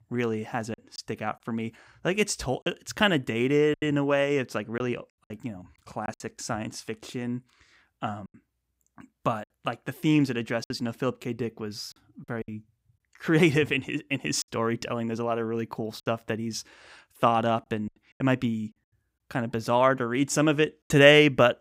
really has it stick out for me. Like it's to, it's kind of dated in a way. It's like really like you know classic science fiction, um, but like the themes it addresses. You know, Philip K. Dick was very creative in his in his storytelling. There's a lot of really cool stuff that he's thought up, and it might be. Kind of bizarre to read some of it today, but